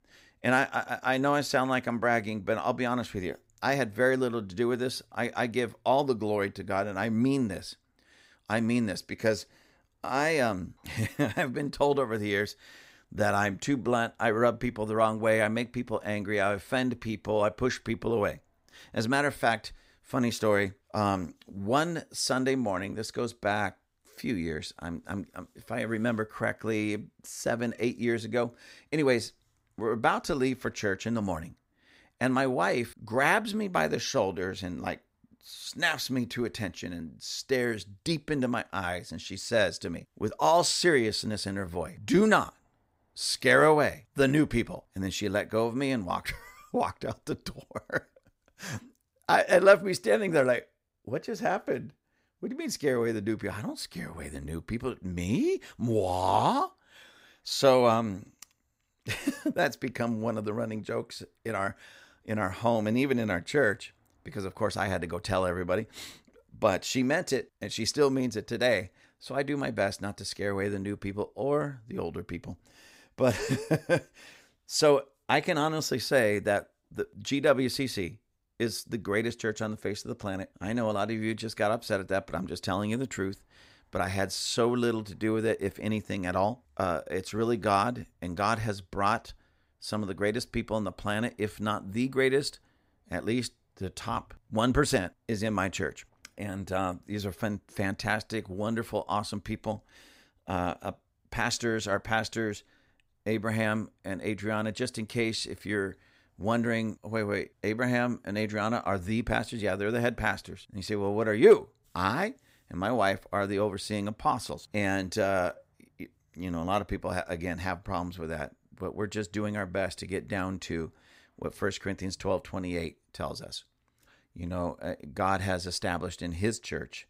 and I, I i know i sound like i'm bragging but i'll be honest with you I had very little to do with this. I, I give all the glory to God, and I mean this. I mean this because I, um, I've been told over the years that I'm too blunt. I rub people the wrong way. I make people angry. I offend people. I push people away. As a matter of fact, funny story. Um, one Sunday morning, this goes back a few years. I'm, I'm, I'm, if I remember correctly, seven, eight years ago. Anyways, we're about to leave for church in the morning. And my wife grabs me by the shoulders and like snaps me to attention and stares deep into my eyes and she says to me with all seriousness in her voice, "Do not scare away the new people." And then she let go of me and walked walked out the door. I, I left me standing there like, "What just happened? What do you mean scare away the new people? I don't scare away the new people." Me, moi. So um, that's become one of the running jokes in our. In our home and even in our church, because of course I had to go tell everybody. But she meant it, and she still means it today. So I do my best not to scare away the new people or the older people. But so I can honestly say that the GWCC is the greatest church on the face of the planet. I know a lot of you just got upset at that, but I'm just telling you the truth. But I had so little to do with it, if anything at all. Uh, it's really God, and God has brought. Some of the greatest people on the planet, if not the greatest, at least the top 1% is in my church. And uh, these are fun, fantastic, wonderful, awesome people. Uh, uh, pastors, our pastors, Abraham and Adriana, just in case if you're wondering, wait, wait, Abraham and Adriana are the pastors? Yeah, they're the head pastors. And you say, well, what are you? I and my wife are the overseeing apostles. And, uh, you know, a lot of people, again, have problems with that but we're just doing our best to get down to what 1 corinthians 12 28 tells us you know god has established in his church